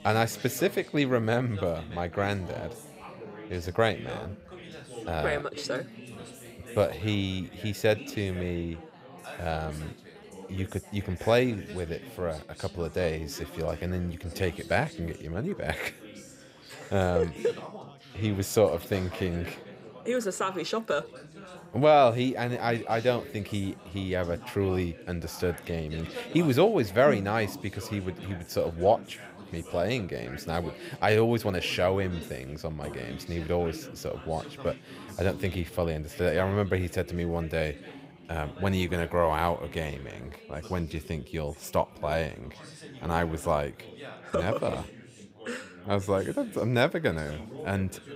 And I specifically remember my granddad; he was a great man. Uh, very much so but he he said to me um you could you can play with it for a, a couple of days if you like and then you can take it back and get your money back um he was sort of thinking he was a savvy shopper well he and i i don't think he he ever truly understood gaming he was always very mm. nice because he would he would sort of watch me playing games and i would i always want to show him things on my games and he would always sort of watch but i don't think he fully understood it. i remember he said to me one day um when are you going to grow out of gaming? like when do you think you'll stop playing? and i was like never. i was like I i'm never going to and